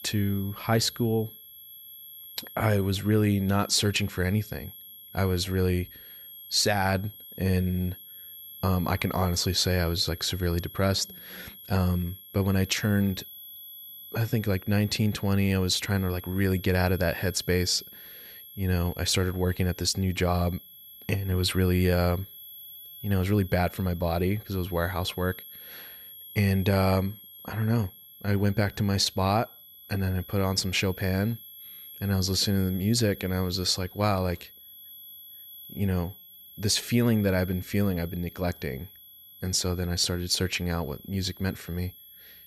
to high school, I was really not searching for anything. I was really sad, and um, I can honestly say I was like severely depressed. Um, but when I turned i think like 1920 i was trying to like really get out of that headspace you know i started working at this new job and it was really uh you know it was really bad for my body because it was warehouse work and um i don't know i went back to my spot and then i put on some chopin and i was listening to the music and i was just like wow like you know this feeling that i've been feeling i've been neglecting and so then i started searching out what music meant for me